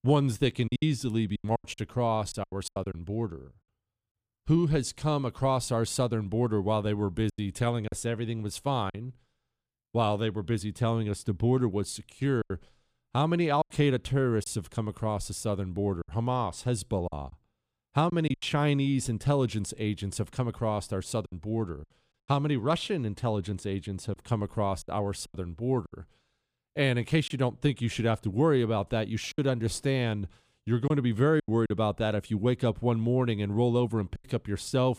Ones that can easily be marched across our southern border. Who has come across our southern border while they were busy telling us everything was fine? While they were busy telling us the border was secure? How many Al Qaeda terrorists have come across the southern border? Hamas, Hezbollah. How many Chinese intelligence agents have come across our southern border? How many Russian intelligence agents have come across our southern border? And in case you don't think you should have to worry about that, you should understand you're going to be very worried about that if you wake up one morning and roll over and pick up your cell